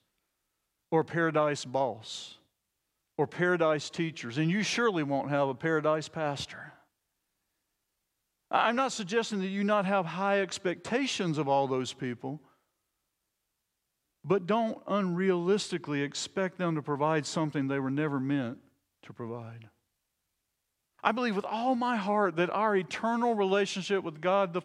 or paradise boss, or paradise teachers, and you surely won't have a paradise pastor. I'm not suggesting that you not have high expectations of all those people, but don't unrealistically expect them to provide something they were never meant to provide. I believe with all my heart that our eternal relationship with God, the